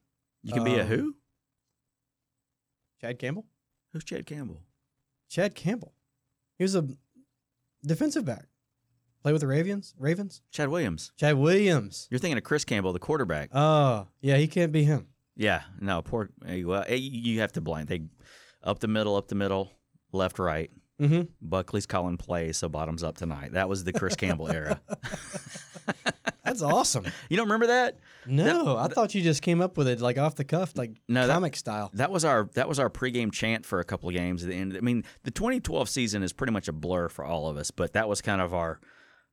you can be um, a who? Chad Campbell. Who's Chad Campbell? Chad Campbell. He was a defensive back. Play with the Ravens. Ravens. Chad Williams. Chad Williams. You're thinking of Chris Campbell, the quarterback. Oh, yeah. He can't be him. Yeah. No. Poor. Well, you have to blind. They up the middle. Up the middle. Left. Right. Mm-hmm. Buckley's calling play. So bottoms up tonight. That was the Chris Campbell era. That's awesome. you don't remember that? No, that, I th- th- thought you just came up with it like off the cuff, like no, that, comic style. That was our that was our pregame chant for a couple of games at the end. I mean, the 2012 season is pretty much a blur for all of us, but that was kind of our